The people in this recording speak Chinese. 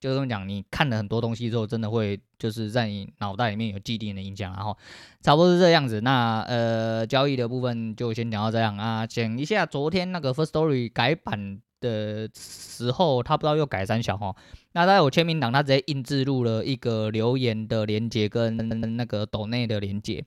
就这么讲，你看了很多东西之后，真的会就是在你脑袋里面有既定的影响然后差不多是这样子。那呃，交易的部分就先讲到这样啊。讲一下昨天那个 First Story 改版的时候，他不知道又改三小哈、哦。那在有签名档，他直接印制入了一个留言的连接跟那个抖内的连接